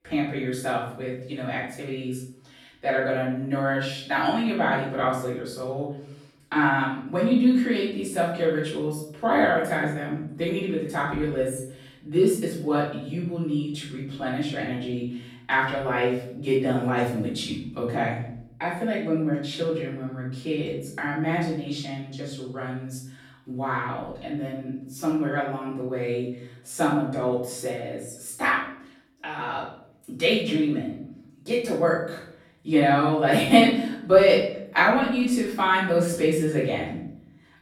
pamper yourself with, you know, activities that are going to nourish not only your body but also your soul. Um, when you do create these self-care rituals, prioritize them. They need to be at the top of your list. This is what you will need to replenish your energy after life get done life lifeing with you. Okay. I feel like when we're children, when we're kids, our imagination just runs wild and then somewhere along the way some adult says stop uh daydreaming get to work you know like but i want you to find those spaces again